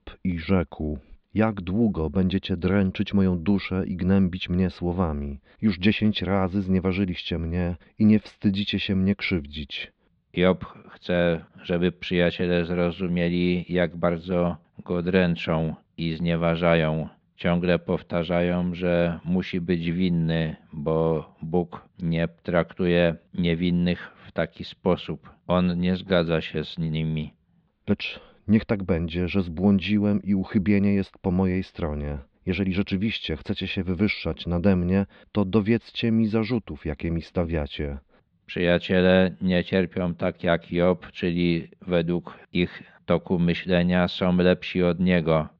i rzekł: Jak długo będziecie dręczyć moją duszę i gnębić mnie słowami? Już dziesięć razy znieważyliście mnie i nie wstydzicie się mnie krzywdzić. Job chce, żeby przyjaciele zrozumieli, jak bardzo go dręczą i znieważają. Ciągle powtarzają, że musi być winny, bo Bóg nie traktuje niewinnych w taki sposób. On nie zgadza się z nimi. Lecz niech tak będzie, że zbłądziłem i uchybienie jest po mojej stronie. Jeżeli rzeczywiście chcecie się wywyższać nade mnie, to dowiedzcie mi zarzutów, jakie mi stawiacie. Przyjaciele nie cierpią tak jak Job, czyli według ich toku myślenia są lepsi od Niego.